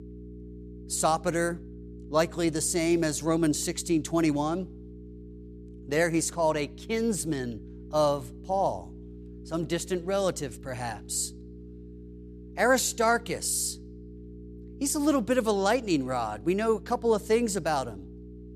Sopater, likely the same as Romans 16 21. There he's called a kinsman of Paul. Some distant relative, perhaps Aristarchus he's a little bit of a lightning rod. We know a couple of things about him.